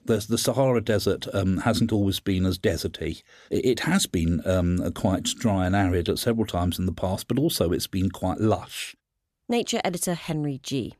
There's the Sahara Desert um, hasn't always been as deserty. It has been um, quite dry and arid at several times in the past, but also it's been quite lush. Nature editor Henry G.